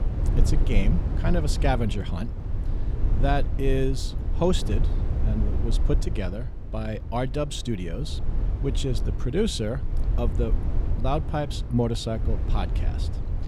it's a game, kind of a scavenger hunt, that is hosted and was put together by Rdub Studios, which is the producer of the Loud Pipes motorcycle podcast.